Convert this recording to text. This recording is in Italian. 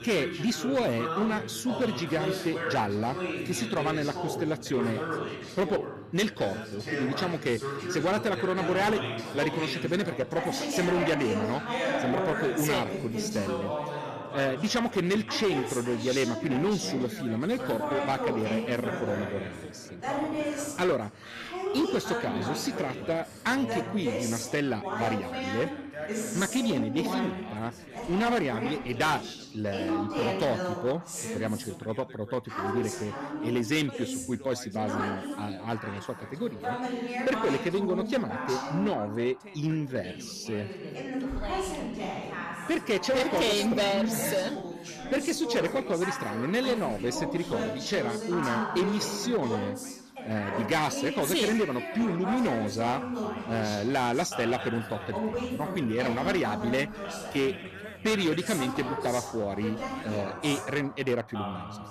che di suo è una supergigante gialla. Che si trova nella costellazione proprio nel corpo. Quindi, diciamo che se guardate la corona boreale, la riconoscete bene perché proprio fa- sembra un diadema, no? Sembra proprio un sì. arco di stelle. Eh, diciamo che nel centro del diadema, quindi non sulla fila ma nel corpo, va a cadere R corone borealis. Allora, in questo caso si tratta anche qui di una stella variabile, ma che viene definita una variabile e da. Il, il prototipo, ricordiamoci che il prototipo vuol dire che è l'esempio su cui poi si basano altre la sua categoria. Per quelle che vengono chiamate nove inverse, perché c'è perché, una cosa stra- inverse? perché succede qualcosa di strano? Nelle nove, se ti ricordi, c'era una emissione eh, di gas cose sì. che rendevano più luminosa eh, la, la stella per un tot di tempo. No? Quindi era una variabile che. Periodicamente buttava fuori eh, ed era più luminosa.